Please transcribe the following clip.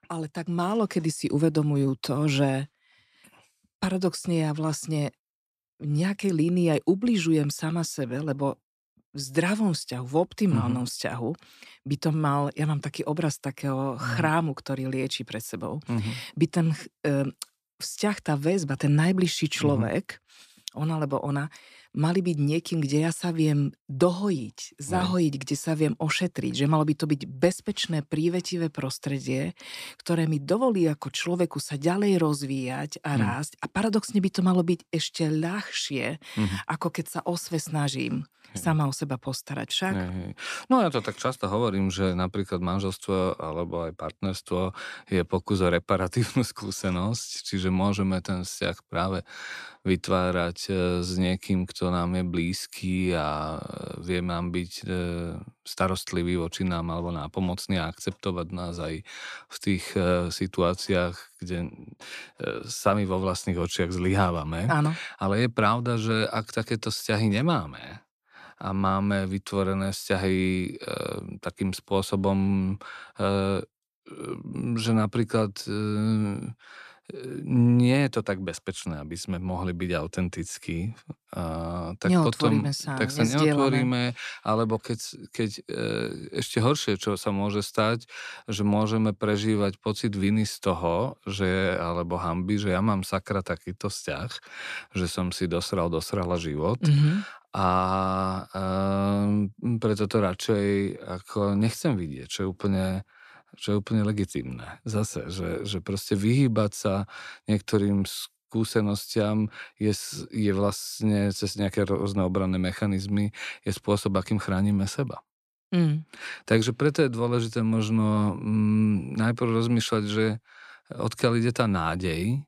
ale tak málo kedy si uvedomujú to, že paradoxne ja vlastne v nejakej línii aj ubližujem sama sebe, lebo v zdravom vzťahu, v optimálnom vzťahu, by to mal, ja mám taký obraz takého chrámu, ktorý lieči pred sebou, by ten vzťah, tá väzba, ten najbližší človek, ona alebo ona, mali byť niekým, kde ja sa viem dohojiť, zahojiť, kde sa viem ošetriť, že malo by to byť bezpečné prívetivé prostredie, ktoré mi dovolí ako človeku sa ďalej rozvíjať a rásť a paradoxne by to malo byť ešte ľahšie ako keď sa o sve snažím sama o seba postarať. Však... No ja to tak často hovorím, že napríklad manželstvo alebo aj partnerstvo je pokus o reparatívnu skúsenosť, čiže môžeme ten vzťah práve vytvárať s niekým, to nám je blízky a vie nám byť starostlivý voči nám alebo nápomocný a akceptovať nás aj v tých situáciách, kde sami vo vlastných očiach zlyhávame. Ale je pravda, že ak takéto vzťahy nemáme a máme vytvorené vzťahy e, takým spôsobom, e, že napríklad e, nie je to tak bezpečné, aby sme mohli byť autentickí. A, tak potom, sa. Tak nezdieľané. sa neotvoríme, alebo keď, keď ešte horšie, čo sa môže stať, že môžeme prežívať pocit viny z toho, že, alebo hamby, že ja mám sakra takýto vzťah, že som si dosral, dosrala život mm-hmm. a e, preto to radšej ako nechcem vidieť, čo je úplne čo je úplne legitímne. Zase. Že, že proste vyhýbať sa niektorým skúsenostiam je, je vlastne cez nejaké rôzne obranné mechanizmy je spôsob, akým chránime seba. Mm. Takže preto je dôležité možno mm, najprv rozmýšľať, že odkiaľ ide tá nádej,